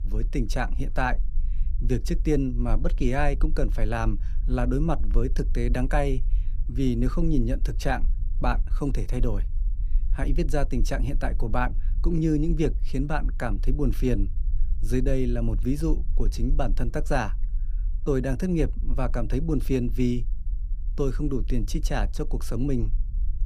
với tình trạng hiện tại việc trước tiên mà bất kỳ ai cũng cần phải làm là đối mặt với thực tế đáng cay vì nếu không nhìn nhận thực trạng bạn không thể thay đổi hãy viết ra tình trạng hiện tại của bạn cũng như những việc khiến bạn cảm thấy buồn phiền dưới đây là một ví dụ của chính bản thân tác giả tôi đang thất nghiệp và cảm thấy buồn phiền vì tôi không đủ tiền chi trả cho cuộc sống mình